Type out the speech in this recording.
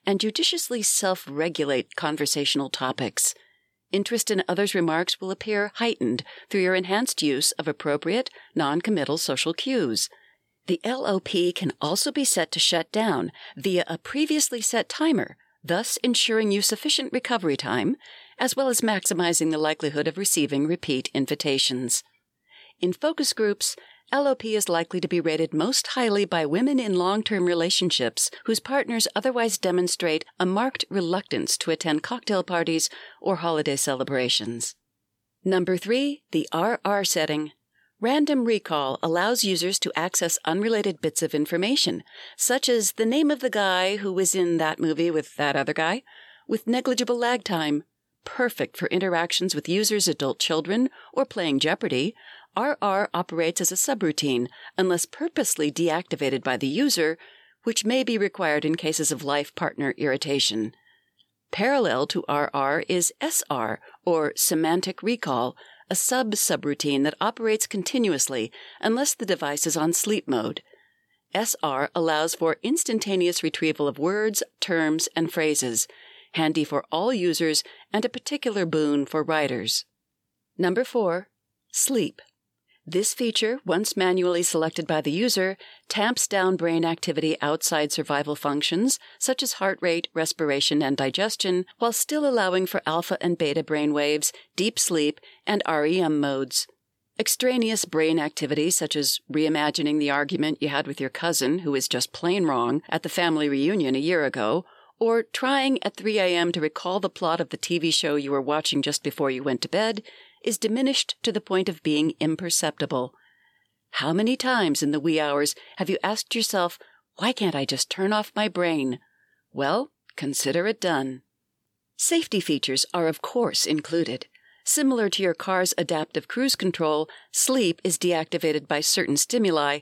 and judiciously self-regulate conversational topics. Interest in others' remarks will appear heightened through your enhanced use of appropriate, non-committal social cues. The LOP can also be set to shut down via a previously set timer, thus ensuring you sufficient recovery time, as well as maximizing the likelihood of receiving repeat invitations. In focus groups, LOP is likely to be rated most highly by women in long-term relationships whose partners otherwise demonstrate a marked reluctance to attend cocktail parties or holiday celebrations. Number three, the RR setting. Random recall allows users to access unrelated bits of information, such as the name of the guy who was in that movie with that other guy, with negligible lag time, Perfect for interactions with users, adult children, or playing Jeopardy! RR operates as a subroutine unless purposely deactivated by the user, which may be required in cases of life partner irritation. Parallel to RR is SR, or semantic recall, a sub subroutine that operates continuously unless the device is on sleep mode. SR allows for instantaneous retrieval of words, terms, and phrases handy for all users and a particular boon for writers number 4 sleep this feature once manually selected by the user tamp's down brain activity outside survival functions such as heart rate respiration and digestion while still allowing for alpha and beta brain waves deep sleep and rem modes extraneous brain activity such as reimagining the argument you had with your cousin who is just plain wrong at the family reunion a year ago or trying at 3 a.m. to recall the plot of the TV show you were watching just before you went to bed is diminished to the point of being imperceptible. How many times in the wee hours have you asked yourself, Why can't I just turn off my brain? Well, consider it done. Safety features are, of course, included. Similar to your car's adaptive cruise control, sleep is deactivated by certain stimuli,